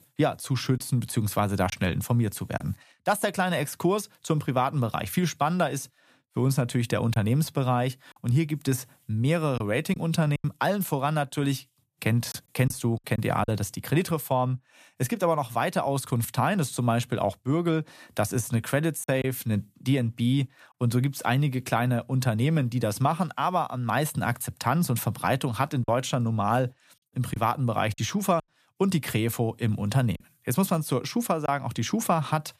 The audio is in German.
ja zu schützen beziehungsweise da schnell informiert zu werden das ist der kleine Exkurs zum privaten Bereich viel spannender ist für uns natürlich der Unternehmensbereich und hier gibt es mehrere Ratingunternehmen allen voran natürlich Kennt, kennst du, kennt ihr alle, das ist die Kreditreform. Es gibt aber noch weitere Auskunftsteilen, das ist zum Beispiel auch Bürgel, das ist eine Credit Safe, eine DB und so gibt es einige kleine Unternehmen, die das machen, aber am meisten Akzeptanz und Verbreitung hat in Deutschland normal im privaten Bereich die Schufa und die Krefo im Unternehmen. Jetzt muss man zur Schufa sagen, auch die Schufa hat